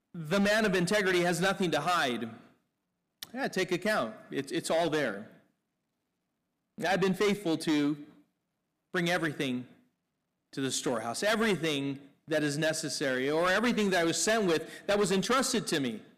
the man of integrity has nothing to hide? Yeah, take account, it's all there. I've been faithful to. Bring everything to the storehouse, everything that is necessary, or everything that I was sent with that was entrusted to me